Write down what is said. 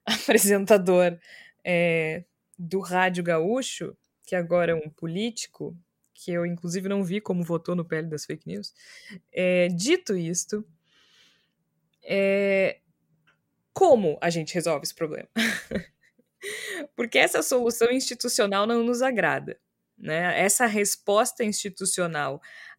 apresentador é, do Rádio Gaúcho, que agora é um político. Que eu, inclusive, não vi como votou no PL das fake news. É, dito isto, é, como a gente resolve esse problema? Porque essa solução institucional não nos agrada. Né? Essa resposta institucional